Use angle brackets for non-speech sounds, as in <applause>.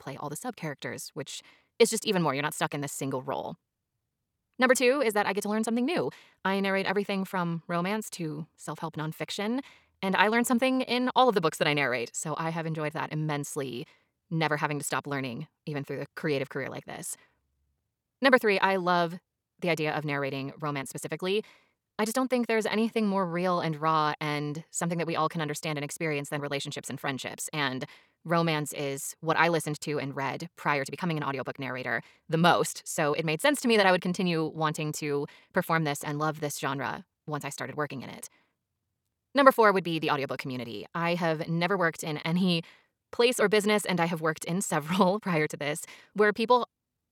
all the sub characters, which is just even more. You're not stuck in this single role. Number two is that I get to learn something new. I narrate everything from romance to self help nonfiction. And I learned something in all of the books that I narrate. So I have enjoyed that immensely, never having to stop learning, even through a creative career like this. Number three, I love the idea of narrating romance specifically. I just don't think there's anything more real and raw and something that we all can understand and experience than relationships and friendships. And Romance is what I listened to and read prior to becoming an audiobook narrator the most. So it made sense to me that I would continue wanting to perform this and love this genre once I started working in it. Number four would be the audiobook community. I have never worked in any place or business, and I have worked in several <laughs> prior to this, where people